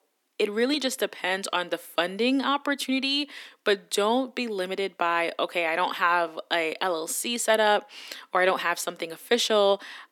it really just depends on the funding opportunity, but don't be limited by, okay, I don't have a LLC set up or I don't have something official.